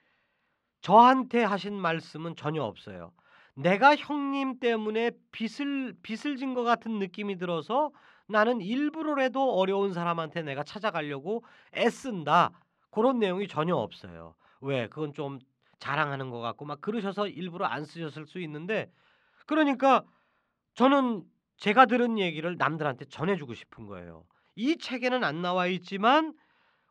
저한테 하신 말씀은 전혀 없어요. 내가 형님 때문에 빚을 빚을 진것 같은 느낌이 들어서 나는 일부러라도 어려운 사람한테 내가 찾아가려고 애쓴다. 그런 내용이 전혀 없어요. 왜? 그건 좀 자랑하는 것 같고, 막 그러셔서 일부러 안 쓰셨을 수 있는데, 그러니까 저는 제가 들은 얘기를 남들한테 전해주고 싶은 거예요. 이 책에는 안 나와 있지만,